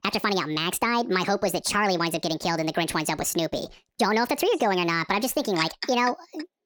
After finding out Max died, my hope was that Charlie winds up getting killed and the Grinch winds up with Snoopy. Don't know if that's where you're going or not, but I'm just thinking, like, you know,